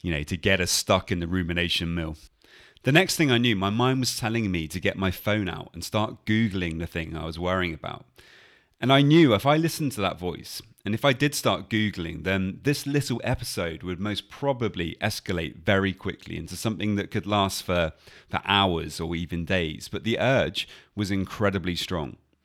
you know, to get us stuck in the rumination mill. The next thing I knew, my mind was telling me to get my phone out and start Googling the thing I was worrying about. And I knew if I listened to that voice and if I did start Googling, then this little episode would most probably escalate very quickly into something that could last for, for hours or even days. But the urge was incredibly strong.